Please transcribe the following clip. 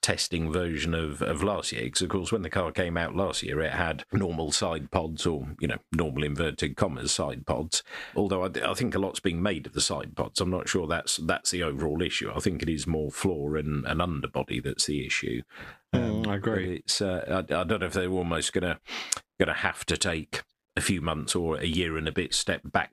testing version of, of last year, because of course when the car came out last year, it had normal side pods or you know normal inverted commas side pods. Although I, I think a lot's being made of the side pods, I'm not sure that's that's the overall issue. I think it is more floor and, and underbody that's the issue. Yeah, um, I agree. It's uh, I, I don't know if they're almost gonna gonna have to take a few months or a year and a bit step